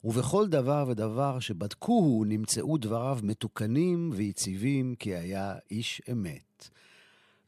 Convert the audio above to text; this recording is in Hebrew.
ובכל דבר ודבר שבדקוהו נמצאו דבריו מתוקנים ויציבים כי היה איש אמת.